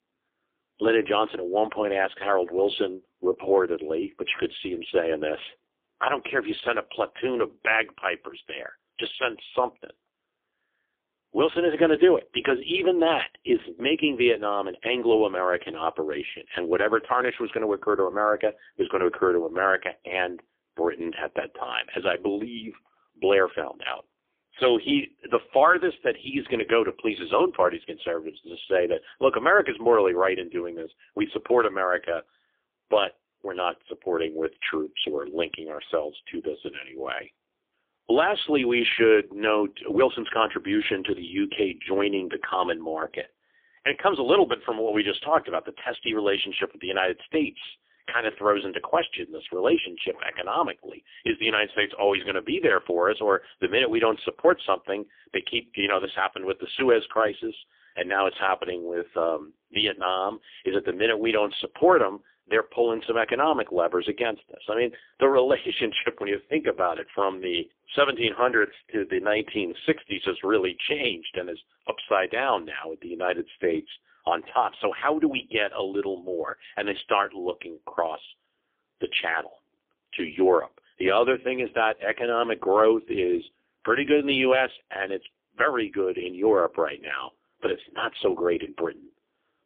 Lyndon Johnson at one point asked Harold Wilson reportedly, but you could see him saying this: "I don't care if you send a platoon of bagpipers there; just send something." Wilson isn't going to do it because even that is making Vietnam an Anglo-American operation, and whatever tarnish was going to occur to America it was going to occur to America and britain at that time as i believe blair found out so he the farthest that he's going to go to please his own party's conservatives is to say that look america's morally right in doing this we support america but we're not supporting with troops or linking ourselves to this in any way lastly we should note wilson's contribution to the uk joining the common market and it comes a little bit from what we just talked about the testy relationship with the united states Kind of throws into question this relationship economically. Is the United States always going to be there for us? Or the minute we don't support something, they keep, you know, this happened with the Suez Crisis and now it's happening with um, Vietnam. Is it the minute we don't support them, they're pulling some economic levers against us? I mean, the relationship, when you think about it, from the 1700s to the 1960s has really changed and is upside down now with the United States. On top. So, how do we get a little more? And they start looking across the channel to Europe. The other thing is that economic growth is pretty good in the US and it's very good in Europe right now, but it's not so great in Britain.